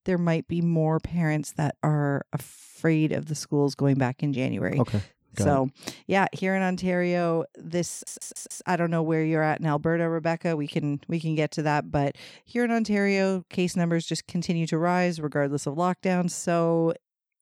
there might be more parents that are afraid of the schools going back in January. Okay so yeah here in ontario this i don't know where you're at in alberta rebecca we can we can get to that but here in ontario case numbers just continue to rise regardless of lockdown so